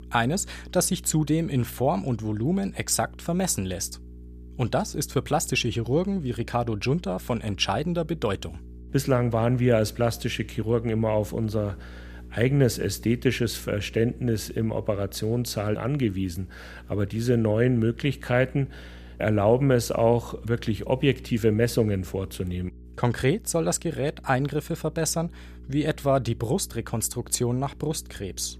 Eines, das sich zudem in Form und Volumen exakt vermessen lässt. Und das ist für plastische Chirurgen wie Ricardo Giunta von entscheidender Bedeutung. Bislang waren wir als plastische Chirurgen immer auf unser eigenes ästhetisches Verständnis im Operationssaal angewiesen. Aber diese neuen Möglichkeiten erlauben es auch, wirklich objektive Messungen vorzunehmen. Konkret soll das Gerät Eingriffe verbessern, wie etwa die Brustrekonstruktion nach Brustkrebs.